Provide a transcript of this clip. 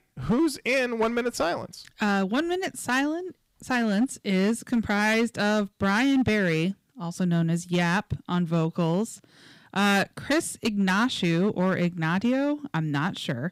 who's in one minute silence. Uh, one minute silent silence is comprised of Brian Barry also known as yap on vocals uh, chris ignacio or ignatio i'm not sure